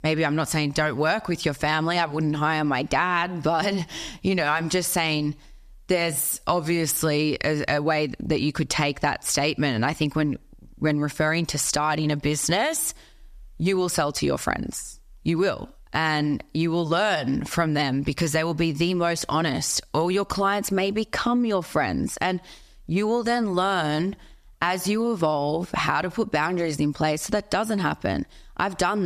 Maybe I'm not saying don't work with your family. I wouldn't hire my dad, but you know, I'm just saying there's obviously a, a way that you could take that statement and I think when when referring to starting a business, you will sell to your friends. You will, and you will learn from them because they will be the most honest. Or your clients may become your friends, and you will then learn as you evolve how to put boundaries in place so that doesn't happen. I've done